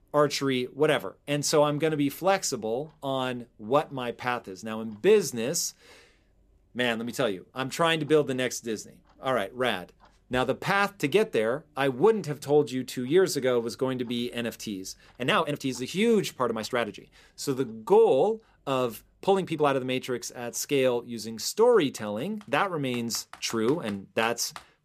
archery, whatever. And so I'm going to be flexible on what my path is. Now, in business, man, let me tell you, I'm trying to build the next Disney. All right, rad now the path to get there i wouldn't have told you two years ago was going to be nfts and now nfts is a huge part of my strategy so the goal of pulling people out of the matrix at scale using storytelling that remains true and that's